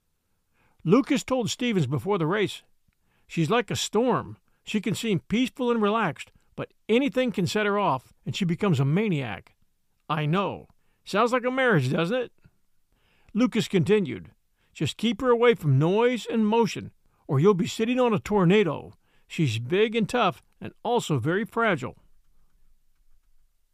Lucas told Stevens before the race She's like a storm. She can seem peaceful and relaxed, but anything can set her off and she becomes a maniac. I know. Sounds like a marriage, doesn't it? Lucas continued, just keep her away from noise and motion, or you'll be sitting on a tornado. She's big and tough and also very fragile.